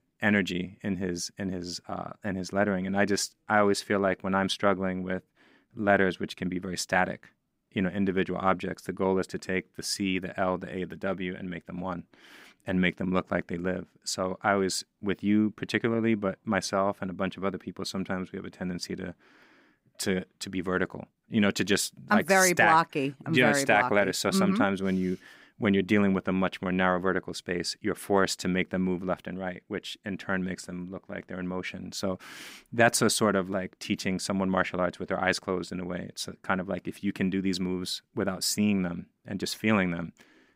energy in his in his uh, in his lettering. And I just I always feel like when I'm struggling with letters, which can be very static, you know, individual objects. The goal is to take the C, the L, the A, the W, and make them one, and make them look like they live. So I was with you particularly, but myself and a bunch of other people. Sometimes we have a tendency to to to be vertical. You know, to just like, I'm very stack, blocky. I'm you know, very stack blocky. letters. So mm-hmm. sometimes when you when you're dealing with a much more narrow vertical space, you're forced to make them move left and right, which in turn makes them look like they're in motion. So that's a sort of like teaching someone martial arts with their eyes closed. In a way, it's a kind of like if you can do these moves without seeing them and just feeling them,